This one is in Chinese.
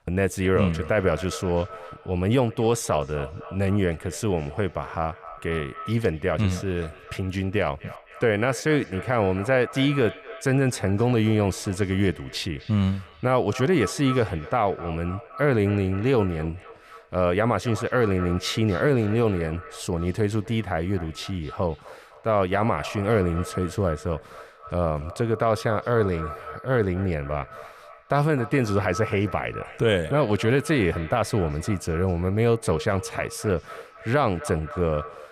Net Zero，、嗯、就代表就是说我们用多少的能源，可是我们会把它给 Even 掉，嗯、就是平均掉、嗯。对，那所以你看我们在第一个真正成功的运用是这个阅读器，嗯，那我觉得也是一个很大，我们二零零六年。呃，亚马逊是二零零七年，二零零六年，索尼推出第一台阅读器以后，到亚马逊二零推出来的时候，呃，这个到像二零二零年吧，大部分的电子都还是黑白的。对，那我觉得这也很大是我们自己责任，我们没有走向彩色，让整个